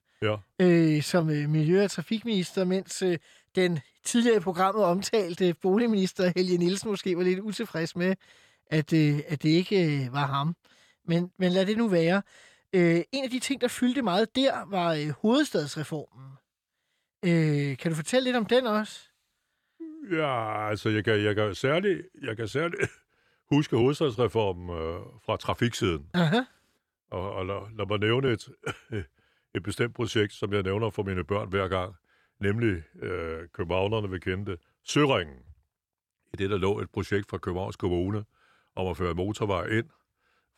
Ja. Øh, som øh, Miljø- og Trafikminister, mens øh, den tidligere i programmet omtalte boligminister Helge Nielsen måske var lidt utilfreds med, at, øh, at det ikke øh, var ham. Men, men lad det nu være. Øh, en af de ting, der fyldte meget der, var øh, hovedstadsreformen. Øh, kan du fortælle lidt om den også? Ja, altså jeg kan, jeg kan særligt særlig huske hovedstadsreformen øh, fra trafiksiden siden Og, og, og lad, lad mig nævne et et bestemt projekt, som jeg nævner for mine børn hver gang, nemlig øh, Københavnerne vil kende det, Søringen. I det, der lå et projekt fra Københavns Kommune om at føre motorvej ind